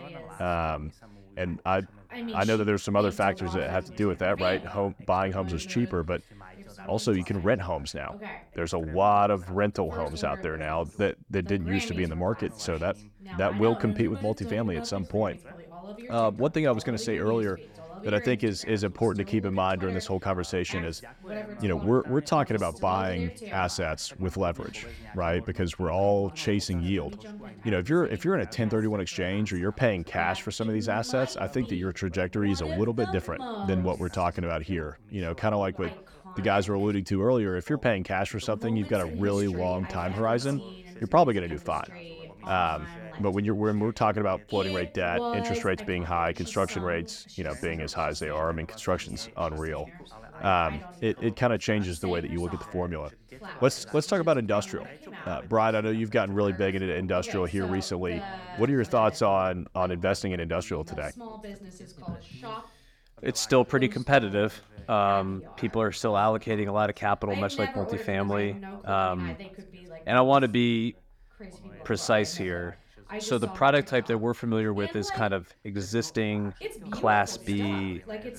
Um, and I I know that there's some other factors that have to do with that, right? Home buying homes was cheaper, but also you can rent homes now. There's a lot of rental homes out there now that that didn't used to be in the market, so that that will compete with multifamily at some point. Uh, one thing I was going to say earlier that I think is is important to keep in mind during this whole conversation is, you know, we're we're talking about buying assets with leverage, right? Because we're all chasing yield. You know, if you're if you're in a ten thirty one exchange or you're paying cash for some of these assets, I think that your trajectory is a little bit different than what we're talking about here. You know, kind of like with. The guys were alluding to earlier. If you're paying cash for something, you've got a really long time horizon. You're probably going to do fine. Um, but when you're when we're talking about floating rate debt, interest rates being high, construction rates, you know, being as high as they are, I mean, construction's unreal. Um, it it kind of changes the way that you look at the formula. Let's let's talk about industrial. Uh, Brian, I know you've gotten really big into industrial here recently. What are your thoughts on on investing in industrial today? it's still pretty competitive um, people are still allocating a lot of capital much like multifamily um, and i want to be precise here so the product type that we're familiar with is kind of existing class b